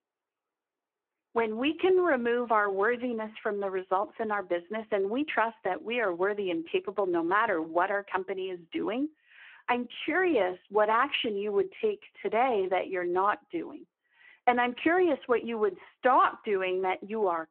When we can remove our worthiness from the results in our business and we trust that we are worthy and capable no matter what our company is doing, I'm curious what action you would take today that you're not doing. And I'm curious what you would stop doing that you are